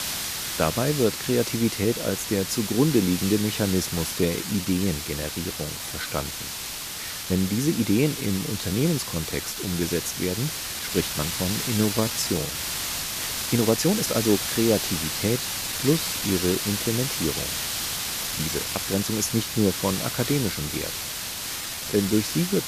Dabei wird Kreativität als der zugrunde liegende Mechanismus der Ideengenerierung verstanden. Wenn diese Ideen im Unternehmenskontext umgesetzt werden, spricht man von Innovation. Innovation ist also Kreativität plus ihre Implementierung. Diese Abgrenzung ist nicht nur von akademischem Wert, denn durch sie wird